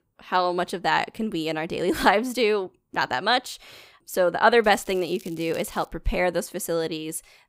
how much of that can we in our daily lives do? Not that much. So, the other best thing that you can do is help prepare those facilities